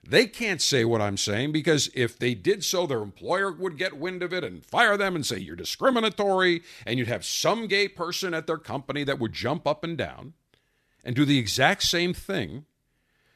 They can't say what I'm saying because if they did so their employer would get wind of it and fire them and say you're discriminatory and you'd have some gay person at their company that would jump up and down and do the exact same thing